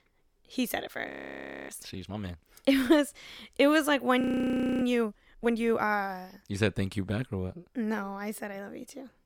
He said it first. She's my man. It was, it was like when you, when you, uh, you said thank you back or what? No, I said, I love you too.